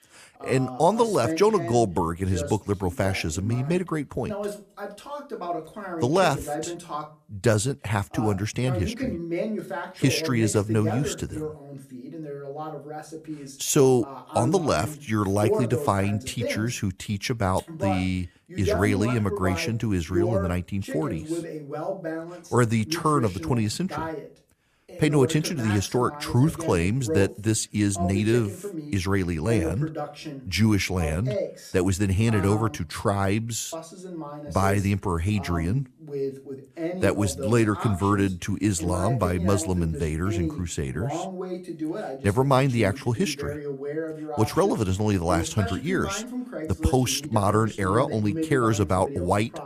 And on the left, Jonah Goldberg in his book Liberal Fascism, he made a great point. The left doesn't have to understand history. History is of no use to them. So on the left, you're likely to find teachers who teach about the Israeli immigration to Israel in the 1940s or the turn of the 20th century. Pay no attention to the historic truth claims that this is native Israeli land. Jewish land that was then handed over to tribes by the Emperor Hadrian, that was later converted to Islam by Muslim invaders and crusaders. Never mind the actual history. What's relevant is only the last hundred years. The postmodern era only cares about white